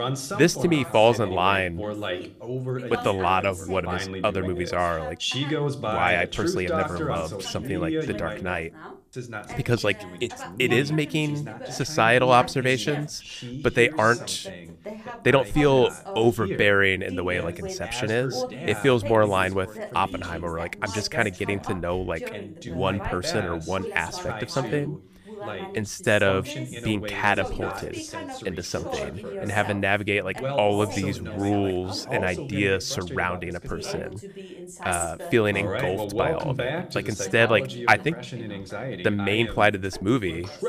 this to me falls in line with a lot of what of his other movies are, like why I personally have never loved something like The Dark Knight. Because like it's it is making societal observations, but they aren't. They don't feel overbearing in the way like Inception is. It feels more aligned with Oppenheimer, where like I'm just kind of getting to know like one person or one aspect of something instead of being catapulted into something and having to navigate like all of these rules and ideas surrounding a person, uh, feeling engulfed by all of it. Like instead, like I think the main plight of this movie